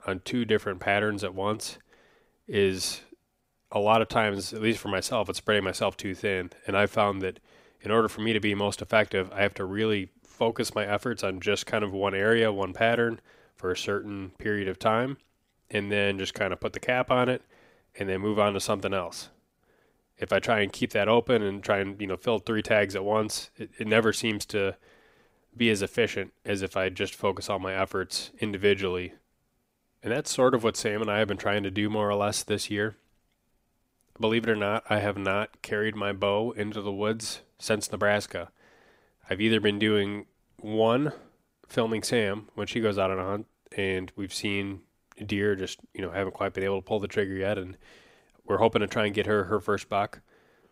on two different patterns at once is a lot of times at least for myself it's spreading myself too thin and i found that in order for me to be most effective i have to really focus my efforts on just kind of one area, one pattern for a certain period of time and then just kind of put the cap on it and then move on to something else. If i try and keep that open and try and, you know, fill three tags at once, it, it never seems to be as efficient as if i just focus all my efforts individually. And that's sort of what Sam and i have been trying to do more or less this year. Believe it or not, I have not carried my bow into the woods since Nebraska. I've either been doing one, filming Sam when she goes out and on a hunt, and we've seen deer. Just you know, haven't quite been able to pull the trigger yet, and we're hoping to try and get her her first buck.